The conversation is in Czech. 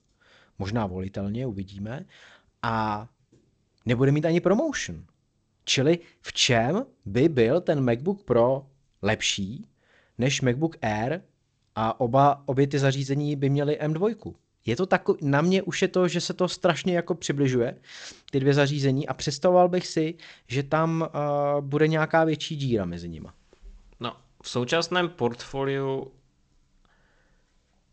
možná volitelně, uvidíme, a nebude mít ani promotion. Čili v čem by byl ten MacBook Pro lepší než MacBook Air a oba, obě ty zařízení by měly M2? Je to tak, na mě už je to, že se to strašně jako přibližuje, ty dvě zařízení, a představoval bych si, že tam uh, bude nějaká větší díra mezi nima. No, v současném portfoliu